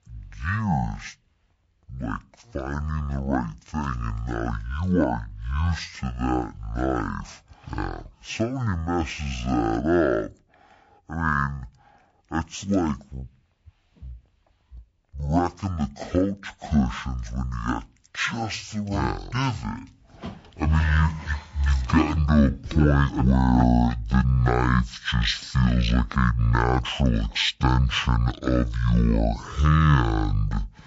years. Like, finding the right thing, and now you are used to that knife. Yeah. If somebody messes that up, I mean, it's like wrecking the coach cushions when you got just the right yeah. divot. I mean, you, you've gotten to a point where the knife just feels like a natural extension of your hand,